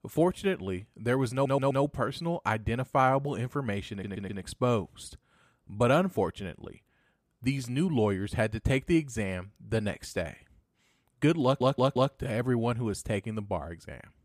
Fortunately, there was no personal identifiable information exposed. But unfortunately, these new lawyers had to take the exam the next day. Good luck to everyone who is taking the bar exam.